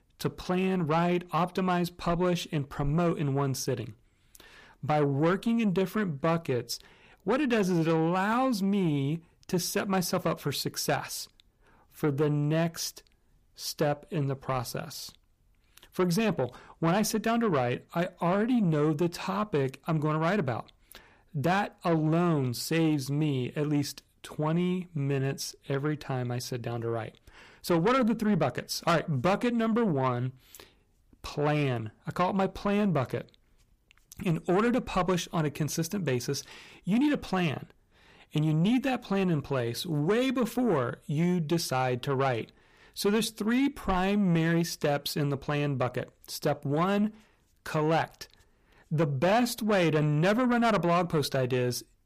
to plan, write, optimize, publish, and promote in one sitting. By working in different buckets, what it does is it allows me to set myself up for success for the next step in the process. For example, when I sit down to write, I already know the topic I'm going to write about. That alone saves me at least 20 minutes every time I sit down to write. So, what are the three buckets? All right, bucket number one plan. I call it my plan bucket. In order to publish on a consistent basis, you need a plan, and you need that plan in place way before you decide to write. So there's three primary steps in the plan bucket. Step 1, collect. The best way to never run out of blog post ideas